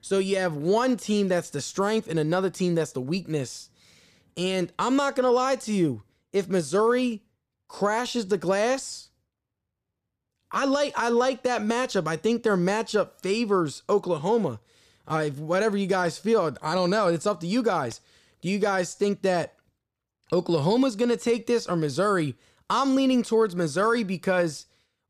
So you have one team that's the strength and another team that's the weakness. And I'm not going to lie to you. If Missouri crashes the glass, I like, I like that matchup. I think their matchup favors Oklahoma. Uh, whatever you guys feel, I don't know. It's up to you guys. Do you guys think that? Oklahoma's gonna take this or Missouri. I'm leaning towards Missouri because